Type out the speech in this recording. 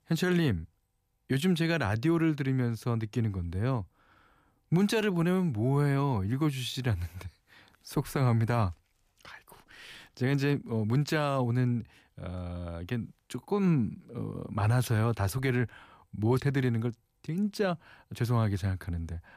현철 님 요즘 제가 라디오를 들으면서 느끼는 건데요. 문자를 보내면 뭐해요? 읽어주시지 않는데 속상합니다. 제가 이제 문자 오는 어게 조금 어, 많아서요 다 소개를 못 해드리는 걸 진짜 죄송하게 생각하는데